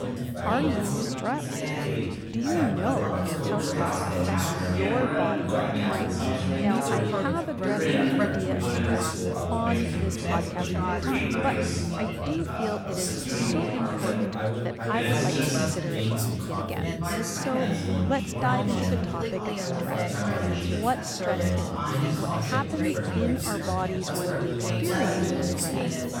Are you stressed? Do you know how stress affects your body and brain? Now, I have addressed the idea of stress on this podcast many times, but I do feel it is so important that I would like to consider it yet again. So let's dive into the topic of stress. What stress is, what happens in our bodies when we experience stress.